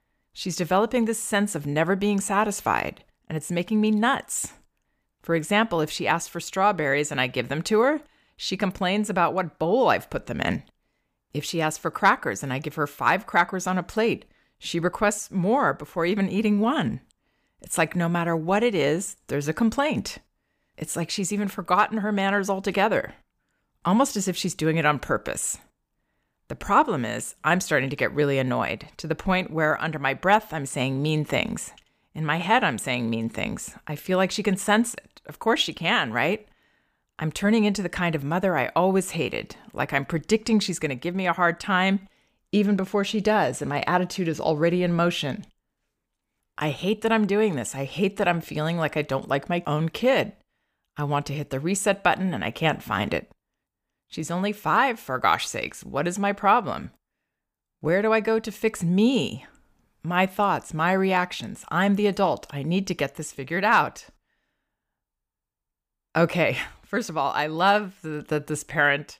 She's developing this sense of never being satisfied, and it's making me nuts. For example, if she asks for strawberries and I give them to her, she complains about what bowl I've put them in. If she asks for crackers and I give her five crackers on a plate, she requests more before even eating one. It's like no matter what it is, there's a complaint. It's like she's even forgotten her manners altogether, almost as if she's doing it on purpose. The problem is, I'm starting to get really annoyed to the point where, under my breath, I'm saying mean things. In my head, I'm saying mean things. I feel like she can sense it. Of course, she can, right? I'm turning into the kind of mother I always hated, like I'm predicting she's gonna give me a hard time. Even before she does, and my attitude is already in motion. I hate that I'm doing this. I hate that I'm feeling like I don't like my own kid. I want to hit the reset button and I can't find it. She's only five, for gosh sakes. What is my problem? Where do I go to fix me? My thoughts, my reactions. I'm the adult. I need to get this figured out. Okay, first of all, I love th- that this parent